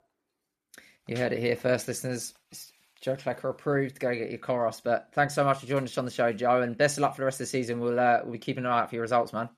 you heard it here first listeners joe like Clecker approved go get your coros but thanks so much for joining us on the show joe and best of luck for the rest of the season we'll uh, we'll be keeping an eye out for your results man